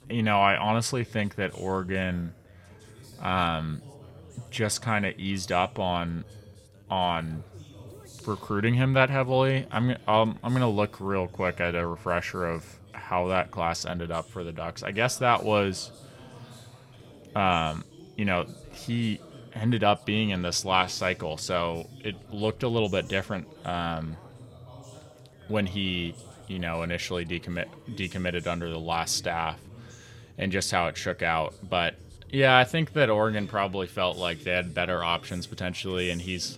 you know i honestly think that oregon um just kind of eased up on on recruiting him that heavily i'm I'll, i'm going to look real quick at a refresher of how that class ended up for the ducks i guess that was um you know he ended up being in this last cycle. So it looked a little bit different, um when he, you know, initially decommit decommitted under the last staff and just how it shook out. But yeah, I think that Oregon probably felt like they had better options potentially and he's uh